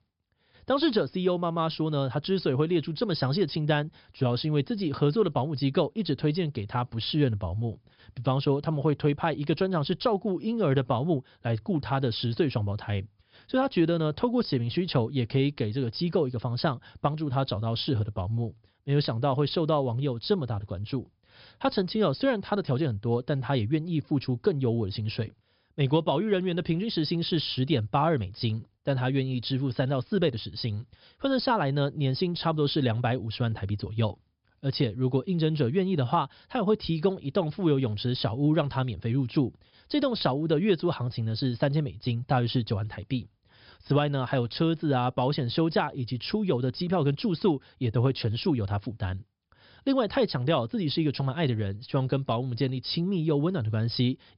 。当事者 CEO 妈妈说呢，她之所以会列出这么详细的清单，主要是因为自己合作的保姆机构一直推荐给她不适任的保姆。比方说，他们会推派一个专长是照顾婴儿的保姆来雇她的十岁双胞胎，所以她觉得呢，透过写明需求也可以给这个机构一个方向，帮助他找到适合的保姆。没有想到会受到网友这么大的关注。他澄清哦，虽然他的条件很多，但他也愿意付出更优渥的薪水。美国保育人员的平均时薪是十点八二美金。但他愿意支付三到四倍的时薪，换算下来呢，年薪差不多是两百五十万台币左右。而且如果应征者愿意的话，他也会提供一栋富有泳池的小屋，让他免费入住。这栋小屋的月租行情呢是三千美金，大约是九万台币。此外呢，还有车子啊、保险、休假以及出游的机票跟住宿，也都会全数由他负担。另外，太强调自己是一个充满爱的人，希望跟保姆建立亲密又温暖的关系